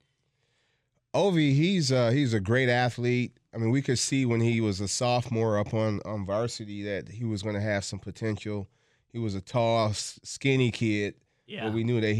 Ovi, he's a, he's a great athlete. I mean, we could see when he was a sophomore up on, on varsity that he was going to have some potential. He was a tall, skinny kid, yeah. but we knew that